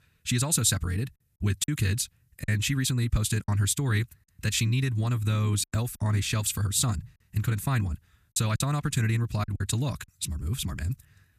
She is also separated with 2 kids, and she recently posted on her story that she needed one of those elf on a shelves for her son and couldn't find one so I saw an opportunity and replied where to look smart move smart man